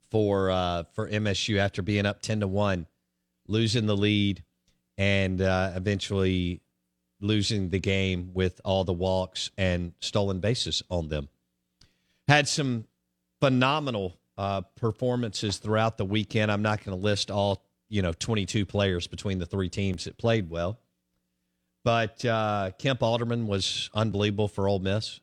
for uh, for MSU after being up ten to one, losing the lead, and uh, eventually. Losing the game with all the walks and stolen bases on them, had some phenomenal uh, performances throughout the weekend. I'm not going to list all you know, 22 players between the three teams that played well, but uh, Kemp Alderman was unbelievable for Ole Miss,